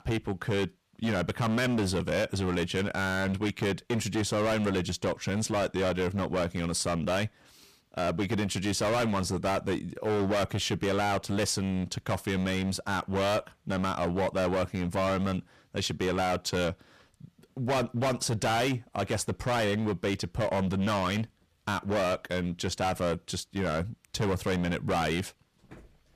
people could. You know, become members of it as a religion, and we could introduce our own religious doctrines, like the idea of not working on a Sunday. Uh, we could introduce our own ones of that. That all workers should be allowed to listen to coffee and memes at work, no matter what their working environment. They should be allowed to one, once a day. I guess the praying would be to put on the nine at work and just have a just you know two or three minute rave.